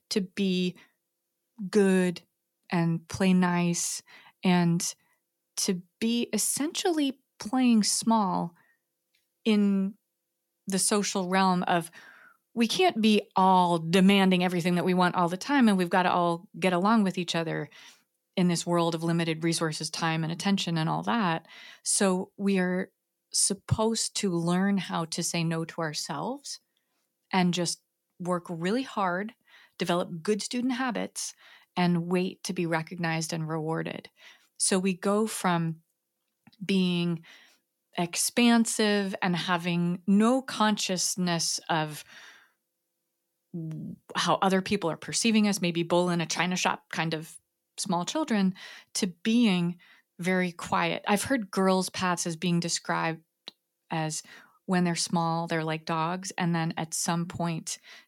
to be good and play nice and to be essentially playing small in the social realm of we can't be all demanding everything that we want all the time, and we've got to all get along with each other in this world of limited resources, time, and attention, and all that. So, we are supposed to learn how to say no to ourselves and just work really hard, develop good student habits, and wait to be recognized and rewarded. So, we go from being expansive and having no consciousness of how other people are perceiving us, maybe bull in a china shop kind of small children to being very quiet. I've heard girls paths as being described as when they're small, they're like dogs. And then at some point